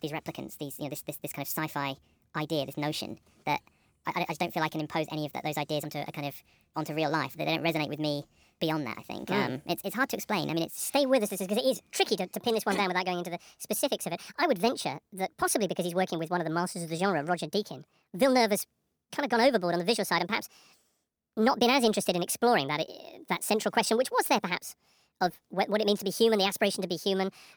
these replicants these you know this this, this kind of sci-fi idea this notion that I, I just don't feel I can impose any of that, those ideas onto a kind of onto real life. They don't resonate with me beyond that, I think. Mm. Um, it's it's hard to explain. I mean, it's. Stay with us, because it is tricky to, to pin this one down without going into the specifics of it. I would venture that possibly because he's working with one of the masters of the genre, Roger Deakin, Villeneuve has kind of gone overboard on the visual side and perhaps. Not been as interested in exploring that that central question, which was there perhaps of what what it means to be human, the aspiration to be human,